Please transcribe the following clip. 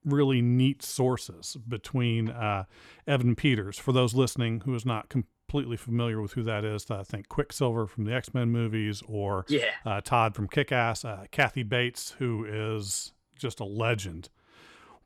really neat sources between uh, Evan Peters, for those listening who is not completely familiar with who that is. I think Quicksilver from the X-Men movies or yeah. uh, Todd from Kickass, ass uh, Kathy Bates, who is just a legend.